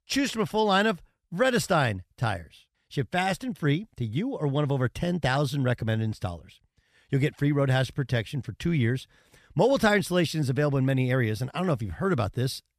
Choose from a full line of Redestein tires. Ship fast and free to you or one of over 10,000 recommended installers. You'll get free road hazard protection for two years. Mobile tire installation is available in many areas. And I don't know if you've heard about this,